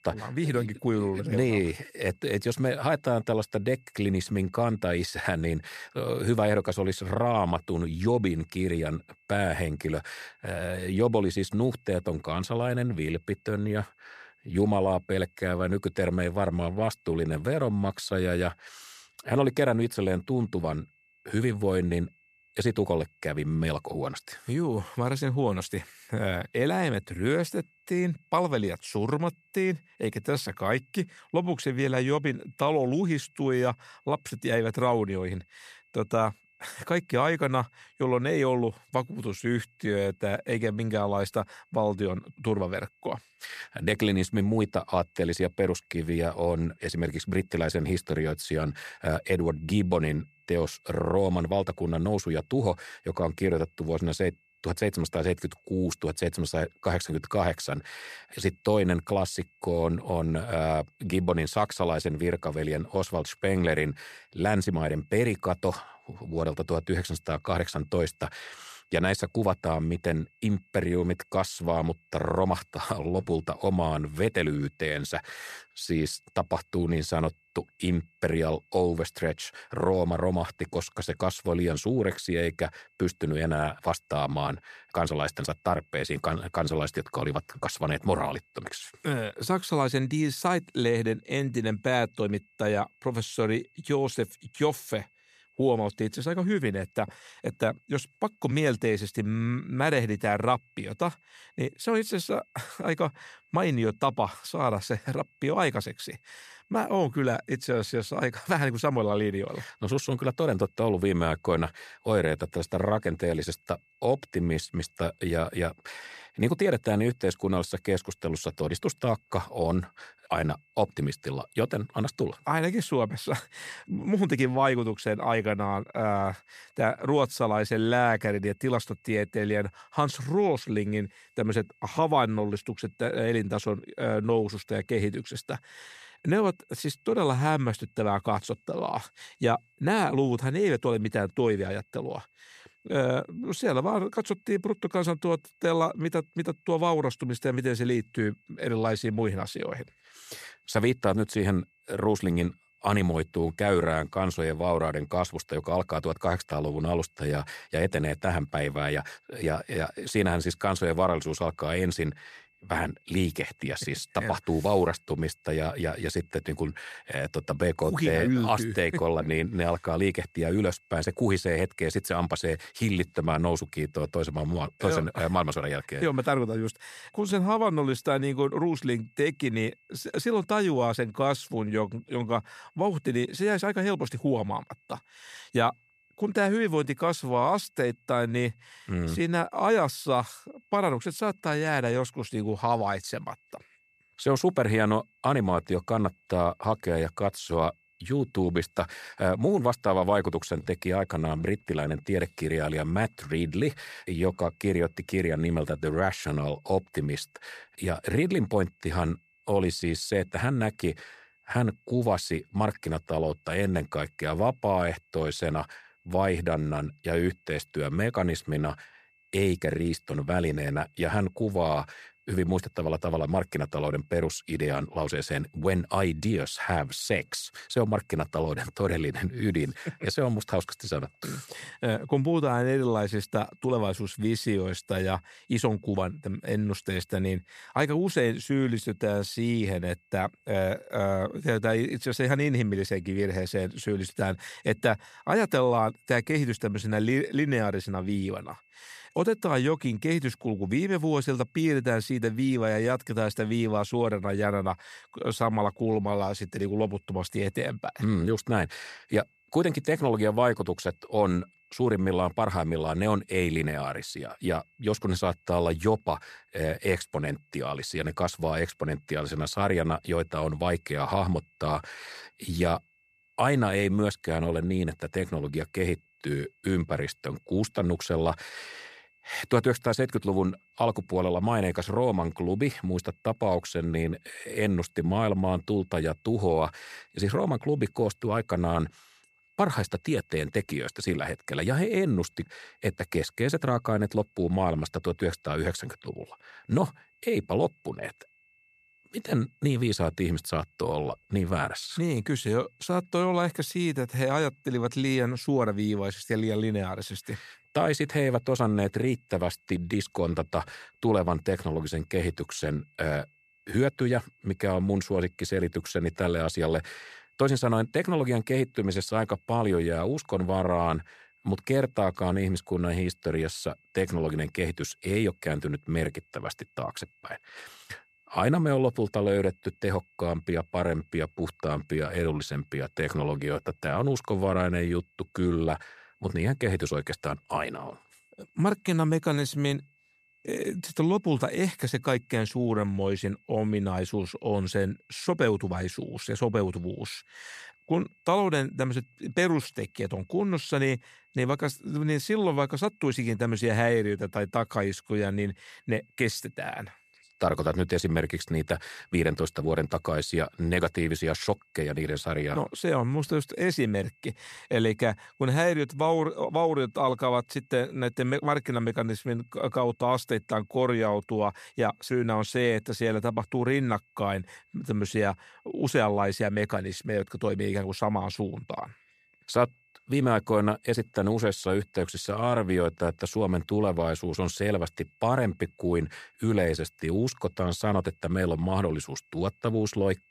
No, vihdoinkin et, kuilu, Niin, et, et, et jos me haetaan tällaista deklinismin kantaisää, niin hyvä ehdokas olisi raamatun Jobin kirjan päähenkilö. Job oli siis nuhteeton kansalainen, vilpitön ja jumalaa pelkkäävä, nykytermein varmaan vastuullinen veronmaksaja. Ja hän oli kerännyt itselleen tuntuvan hyvinvoinnin. Ja Situkolle kävi melko huonosti. Juu, varsin huonosti. Ä, eläimet ryöstettiin, palvelijat surmattiin, eikä tässä kaikki. Lopuksi vielä Jobin talo luhistui ja lapset jäivät raudioihin. Tota, kaikki aikana, jolloin ei ollut vakuutusyhtiöitä eikä minkäänlaista valtion turvaverkkoa. Deklinismin muita aatteellisia peruskiviä on esimerkiksi brittiläisen historioitsijan Edward Gibbonin teos Rooman valtakunnan nousu ja tuho, joka on kirjoitettu vuosina 1776-1788. Sitten toinen klassikko on, on ää, Gibbonin saksalaisen virkaveljen Oswald Spenglerin Länsimaiden perikato vuodelta 1918 – ja näissä kuvataan, miten imperiumit kasvaa, mutta romahtaa lopulta omaan vetelyyteensä. Siis tapahtuu niin sanottu imperial overstretch. Rooma romahti, koska se kasvoi liian suureksi eikä pystynyt enää vastaamaan kansalaistensa tarpeisiin. Kan- kansalaiset, jotka olivat kasvaneet moraalittomiksi. Saksalaisen Die Zeit-lehden entinen päätoimittaja, professori Josef Joffe, huomautti itse asiassa aika hyvin, että, että jos pakkomielteisesti märehditään rappiota, niin se on itse asiassa aika mainio tapa saada se rappio aikaiseksi. Mä oon kyllä itse asiassa aika vähän niin kuin samoilla linjoilla. No sus on kyllä toden totta ollut viime aikoina oireita rakenteellisesta optimismista ja, ja niin kuin tiedetään, niin yhteiskunnallisessa keskustelussa todistustaakka on aina optimistilla, joten annas tulla. Ainakin Suomessa. Muutenkin vaikutukseen aikanaan äh, tämä ruotsalaisen lääkärin ja tilastotieteilijän Hans Roslingin tämmöiset havainnollistukset, eli Tason noususta ja kehityksestä. Ne ovat siis todella hämmästyttävää katsottelua. Ja nämä luvuthan eivät ole mitään toiviajattelua. Siellä vaan katsottiin bruttokansantuotteella, mitä, mitä tuo vaurastumista ja miten se liittyy erilaisiin muihin asioihin. Sä viittaat nyt siihen Ruslingin animoituun käyrään kansojen vaurauden kasvusta, joka alkaa 1800-luvun alusta ja, ja etenee tähän päivään. Ja, ja, ja siinähän siis kansojen varallisuus alkaa ensin. Vähän liikehtiä siis. He, tapahtuu he. vaurastumista ja, ja, ja sitten että niin kun, e, tuota, BKT asteikolla, niin ne alkaa liikehtiä ylöspäin. Se kuhisee hetkeen ja sitten se ampasee hillittämään nousukiitoa toisen Joo. maailmansodan jälkeen. Joo, mä tarkoitan just. Kun sen havainnollistaa niin kuin Rusling teki, niin silloin tajuaa sen kasvun, jonka vauhti, niin se jäisi aika helposti huomaamatta. Ja kun tämä hyvinvointi kasvaa asteittain, niin hmm. siinä ajassa parannukset saattaa jäädä joskus niinku havaitsematta. Se on superhieno animaatio. Kannattaa hakea ja katsoa YouTubesta. Muun vastaavan vaikutuksen teki aikanaan brittiläinen tiedekirjailija Matt Ridley, joka kirjoitti kirjan nimeltä The Rational Optimist. Ja Ridleyn pointtihan oli siis se, että hän näki, hän kuvasi markkinataloutta ennen kaikkea vapaaehtoisena – vaihdannan ja yhteistyön mekanismina eikä riiston välineenä ja hän kuvaa hyvin muistettavalla tavalla markkinatalouden perusidean lauseeseen When ideas have sex. Se on markkinatalouden todellinen ydin ja se on musta hauskasti sanottu. Kun puhutaan erilaisista tulevaisuusvisioista ja ison kuvan ennusteista, niin aika usein syyllistytään siihen, että äh, äh, tai itse asiassa ihan inhimilliseenkin virheeseen syyllistytään, että ajatellaan tämä kehitys tämmöisenä li- lineaarisena viivana. Otetaan jokin kehityskulku viime vuosilta, piirretään siitä viiva ja jatketaan sitä viivaa suorana jänänä samalla kulmalla sitten niin kuin loputtomasti eteenpäin. Mm, just näin. Ja kuitenkin teknologian vaikutukset on suurimmillaan parhaimmillaan, ne on ei-lineaarisia. Ja joskus ne saattaa olla jopa eksponentiaalisia. Ne kasvaa eksponentiaalisena sarjana, joita on vaikea hahmottaa. Ja aina ei myöskään ole niin, että teknologia kehittyy ympäristön kustannuksella. 1970-luvun alkupuolella maineikas Rooman klubi, muista tapauksen, niin ennusti maailmaan tulta ja tuhoa. Ja siis Rooman klubi koostui aikanaan parhaista tieteen tekijöistä sillä hetkellä. Ja he ennusti, että keskeiset raaka-aineet loppuu maailmasta 1990-luvulla. No, eipä loppuneet. Miten niin viisaat ihmiset saattoi olla niin väärässä? Niin, kyse jo. Saattoi olla ehkä siitä, että he ajattelivat liian suoraviivaisesti ja liian lineaarisesti. Tai sitten he eivät osanneet riittävästi diskontata tulevan teknologisen kehityksen ö, hyötyjä, mikä on mun suosikkiselitykseni tälle asialle. Toisin sanoen teknologian kehittymisessä aika paljon jää uskonvaraan, mutta kertaakaan ihmiskunnan historiassa teknologinen kehitys ei ole kääntynyt merkittävästi taaksepäin. Aina me on lopulta löydetty tehokkaampia, parempia, puhtaampia, edullisempia teknologioita. Tämä on uskonvarainen juttu kyllä mutta niinhän kehitys oikeastaan aina on. Markkinamekanismin lopulta ehkä se kaikkein suuremmoisin ominaisuus on sen sopeutuvaisuus ja sopeutuvuus. Kun talouden tämmöiset perustekijät on kunnossa, niin, niin, vaikka, niin silloin vaikka sattuisikin tämmöisiä häiriöitä tai takaiskuja, niin ne kestetään – Tarkoitat nyt esimerkiksi niitä 15 vuoden takaisia negatiivisia shokkeja niiden sarjaan? No se on musta just esimerkki. eli kun häiriöt, vauri, vauriot alkavat sitten näiden markkinamekanismin kautta asteittain korjautua. Ja syynä on se, että siellä tapahtuu rinnakkain tämmöisiä useanlaisia mekanismeja, jotka toimii ikään kuin samaan suuntaan. Sä... Viime aikoina esittänyt useissa yhteyksissä arvioita, että Suomen tulevaisuus on selvästi parempi kuin yleisesti uskotaan. Sanot, että meillä on mahdollisuus